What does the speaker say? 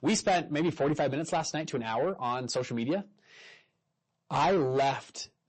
We spent maybe 45 minutes last night to an hour on social media. I left